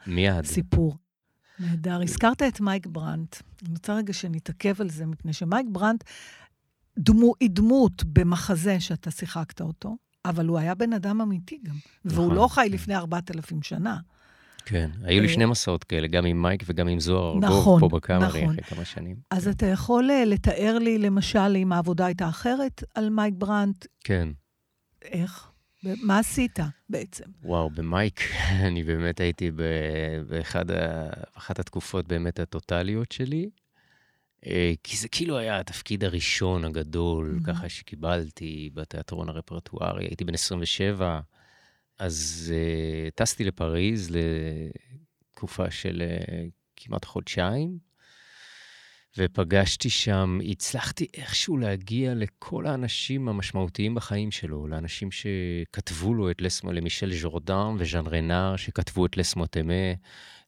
מיד. הסיפור. נהדר, הזכרת את מייק ברנט. אני רוצה רגע שנתעכב על זה, מפני שמייק ברנט היא דמות במחזה שאתה שיחקת אותו, אבל הוא היה בן אדם אמיתי גם. והוא לא חי לפני 4,000 שנה. כן, היו לי שני מסעות כאלה, גם עם מייק וגם עם זוהר ארגוב פה בקאמרי, אחרי כמה שנים. אז אתה יכול לתאר לי, למשל, אם העבודה הייתה אחרת על מייק ברנט? כן. איך? מה עשית בעצם? וואו, במייק, אני באמת הייתי באחת התקופות באמת הטוטליות שלי. כי זה כאילו היה התפקיד הראשון הגדול, mm-hmm. ככה שקיבלתי בתיאטרון הרפרטוארי. הייתי בן 27, אז uh, טסתי לפריז לתקופה של uh, כמעט חודשיים. ופגשתי שם, הצלחתי איכשהו להגיע לכל האנשים המשמעותיים בחיים שלו, לאנשים שכתבו לו את לסמוט... למישל ז'ורדן וז'אן רנאר, שכתבו את לסמוטמה,